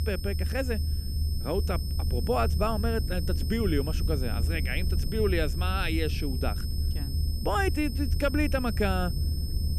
פרק, פרק, אחרי זה ראו את אפרופו ההצבעה אומרת תצביעו לי או משהו כזה. אז רגע, אם תצביעו לי, אז מה יש שהודחת? כן. בואי, תקבלי את המכה,